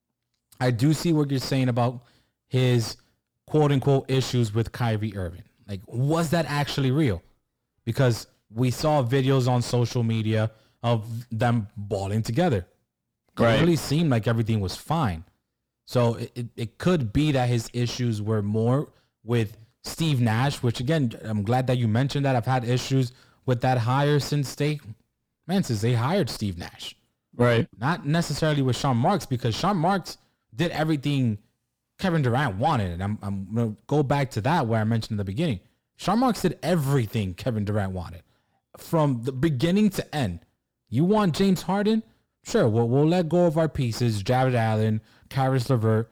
I do see what you're saying about his "quote unquote" issues with Kyrie Irving. Like, was that actually real? Because we saw videos on social media of them balling together right. It really seemed like everything was fine so it, it, it could be that his issues were more with steve nash which again i'm glad that you mentioned that i've had issues with that hire since they man since they hired steve nash right not necessarily with sean marks because sean marks did everything kevin durant wanted and i'm, I'm going to go back to that where i mentioned in the beginning sean marks did everything kevin durant wanted from the beginning to end. You want James Harden? Sure, we'll, we'll let go of our pieces. Javard Allen, Cavis Levert,